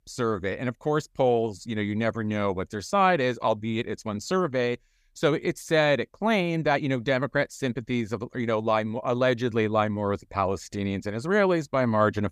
survey. And of course, polls, you know, you never know what their side is, albeit it's one survey. So it said, it claimed that, you know, Democrats' sympathies of, you know, lie more, allegedly lie more with Palestinians and Israelis by a margin